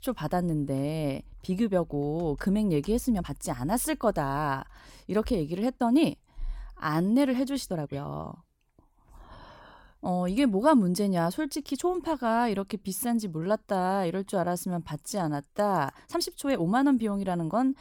30초 받았는데 비급여고 금액 얘기했으면 받지 않았을 거다. 이렇게 얘기를 했더니 안내를 해주시더라고요. 어, 이게 뭐가 문제냐. 솔직히 초음파가 이렇게 비싼지 몰랐다. 이럴 줄 알았으면 받지 않았다. 30초에 5만원 비용이라는 건